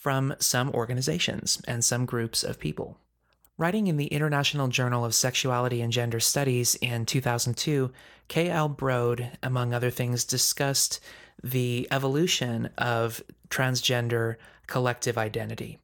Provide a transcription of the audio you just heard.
from some organizations and some groups of people. Writing in the International Journal of Sexuality and Gender Studies in 2002, K.L. Brode, among other things, discussed the evolution of transgender collective identity.